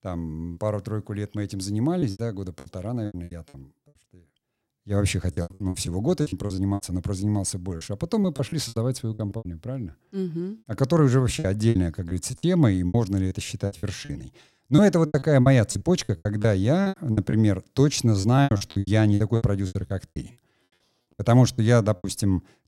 Там пару-тройку лет мы этим занимались, да, года полтора, наверное, я там я вообще хотел ну, всего год этим прозаниматься, но прозанимался больше. А потом мы пошли создавать свою компанию, правильно? О uh-huh. а которой уже вообще отдельная, как говорится, тема, и можно ли это считать вершиной. Но это вот такая моя цепочка, когда я, например, точно знаю, что я не такой продюсер, как ты. Потому что я, допустим,